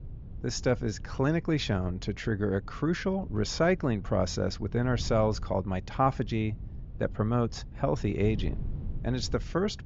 This stuff is clinically shown to trigger a crucial recycling process within our cells called mitophagy that promotes healthy aging. And it's the first